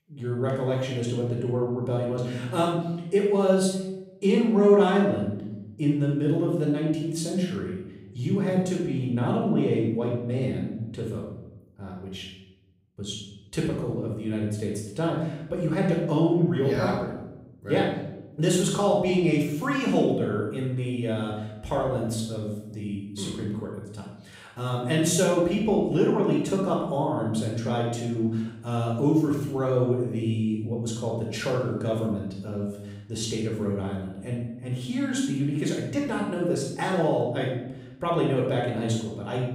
your recollection as to what the Door Rebellion was. Um, it was in Rhode Island in the middle of the 19th century. You had to be not only a white man to vote, uh, which was typical of the United States at the time, but you had to own real yeah, property. Right. Yeah. This was called being a freeholder in the uh, parlance of the hmm. Supreme Court at the time, um, and so people literally took up arms and tried to uh, overthrow the what was called the charter government of the state of Rhode Island. And and here's the unique is I did not know this at all. I probably knew it back in high school, but I